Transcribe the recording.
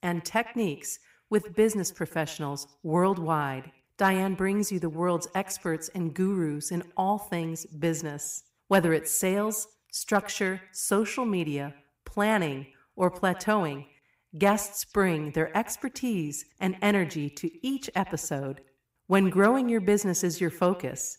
and techniques with business professionals worldwide. Diane brings you the world's experts and gurus in all things business, whether it's sales, structure, social media, planning, or plateauing, guests bring their expertise and energy to each episode. When growing your business is your focus,